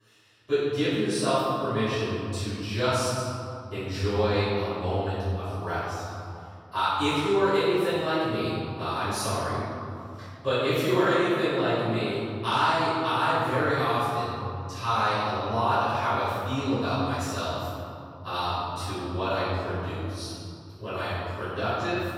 but give yourself permission to just enjoy a moment of rest. Uh, if you are anything like me, uh, I'm sorry, but if you are anything like me, I, I very often tie a lot of how i feel about myself um, to what i produce when i am productive